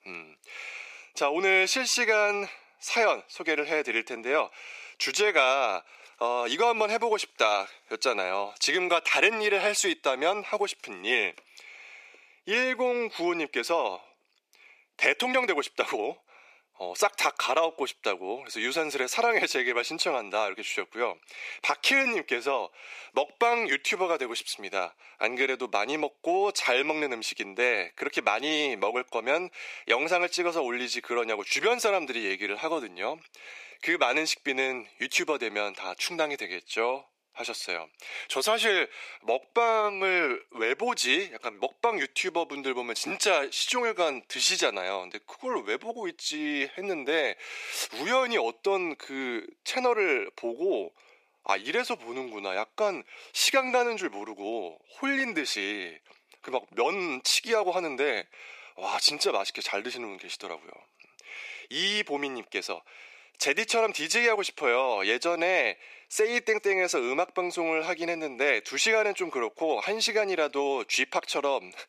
오늘 실시간 사연 소개를 해드릴 텐데요. 주제가 어, 이거 한번 해보고 싶다 였잖아요. 지금과 다른 일을 할수 있다면 하고 싶은 일. 1095님께서 대통령 되고 싶다고 어, 싹다 갈아엎고 싶다고 그래서 유산슬의 사랑의 재개발 신청한다 이렇게 주셨고요. 박희은님께서 먹방 유튜버가 되고 싶습니다. 안 그래도 많이 먹고 잘 먹는 음식인데 그렇게 많이 먹을 거면 영상을 찍어서 올리지 그러냐고 주변 사람들이 얘기를 하거든요. 그 많은 식비는 유튜버 되면 다 충당이 되겠죠 하셨어요. 저 사실 먹방을 왜 보지? 약간 먹방 유튜버분들 보면 진짜 시종일관 드시잖아요. 근데 그걸 왜 보고 있지 했는데 우연히 어떤 그 채널을 보고 아 이래서 보는구나. 약간 시간 나는 줄 모르고 홀린 듯이 그막면 치기하고 하는데 와 진짜 맛있게 잘 드시는 분 계시더라고요. 이 보미님께서. 제디처럼 디제이 하고 싶어요. 예전에 세이 땡땡에서 음악 방송을 하긴 했는데 2 시간은 좀 그렇고 1 시간이라도 쥐팍처럼